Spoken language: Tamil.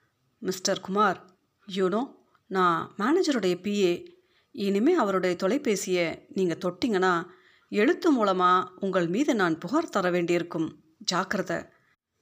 மிஸ்டர் குமார் யூனோ நான் மேனேஜருடைய பிஏ இனிமே அவருடைய தொலைபேசியை நீங்கள் தொட்டிங்கன்னா எழுத்து மூலமாக உங்கள் மீது நான் புகார் தர வேண்டியிருக்கும் ஜாக்கிரதை